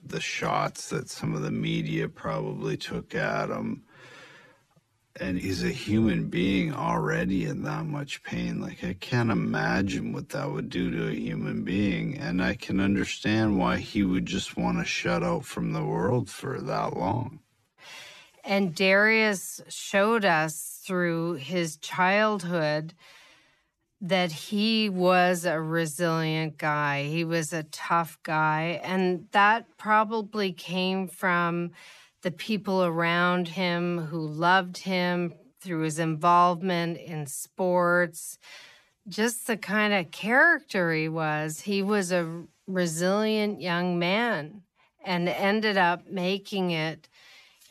the shots that some of the media probably took at him and he's a human being already in that much pain like i can't imagine what that would do to a human being and i can understand why he would just want to shut out from the world for that long and Darius showed us through his childhood that he was a resilient guy. He was a tough guy. And that probably came from the people around him who loved him through his involvement in sports, just the kind of character he was. He was a resilient young man and ended up making it